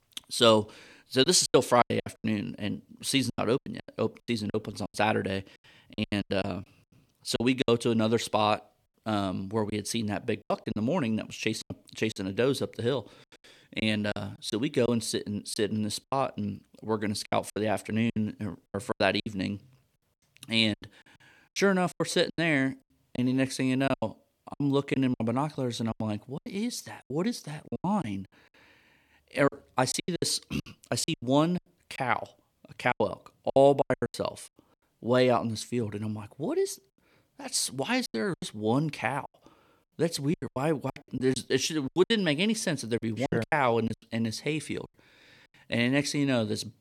So, so this is still friday afternoon and season's not open yet open season opens on saturday and uh, so we go to another spot um, where we had seen that big buck in the morning that was chasing up chasing a doze up the hill and uh, so we go and sit, and sit in the spot and we're going to scout for the afternoon or, or for that evening and sure enough we're sitting there and the next thing you know i'm looking in my binoculars and i'm like what is that what is that line i see this i see one cow a cow elk all by herself way out in this field and i'm like what is that's why is there just one cow that's weird why why it shouldn't make any sense that there'd be one sure. cow in this in this hay field. and the next thing you know this